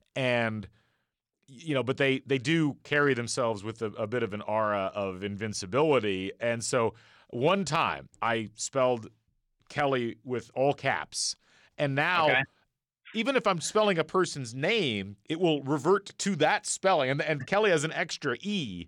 and you know, but they they do carry themselves with a, a bit of an aura of invincibility. And so one time I spelled Kelly with all caps. And now okay. even if I'm spelling a person's name, it will revert to that spelling. And, and Kelly has an extra E uh,